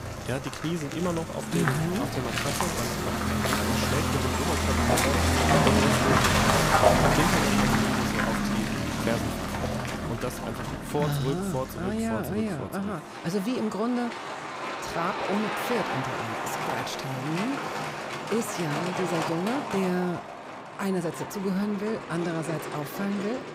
ja, die Knie sind immer noch auf, dem, mhm. auf der Matratze und man, man, man geht, man schnellt mit dem Oberkörper nach vorne und lässt den ähm, Hintern dann einfach wieder so auf die Fersen fallen und das einfach vor, Aha. zurück, vor, zurück, ah, ja. vor, zurück, ah, ja. vor, zurück. Aha. Also wie im Grunde Trab ohne Pferd unter einem haben, ist ja dieser Junge, der einerseits dazugehören will, andererseits auffallen will,